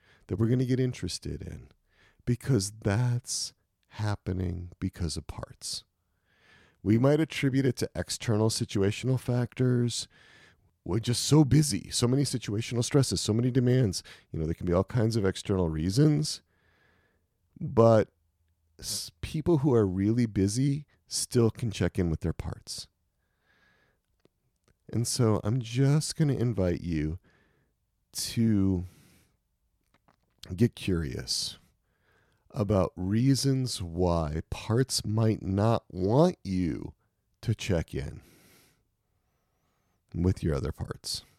that we're going to get interested in because that's happening because of parts we might attribute it to external situational factors we're just so busy so many situational stresses so many demands you know there can be all kinds of external reasons but people who are really busy still can check in with their parts and so I'm just going to invite you to get curious about reasons why parts might not want you to check in with your other parts